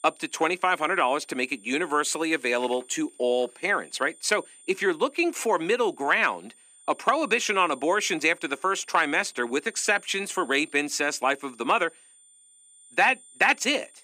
up to $2,500 to make it universally available to all parents, right? So if you're looking for middle ground, a prohibition on abortions after the first trimester with exceptions for rape incest life of the mother that that's it